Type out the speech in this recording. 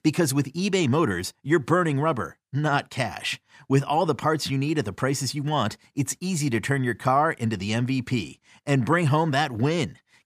Because with eBay Motors, you're burning rubber, not cash. With all the parts you need at the prices you want, it's easy to turn your car into the MVP and bring home that win.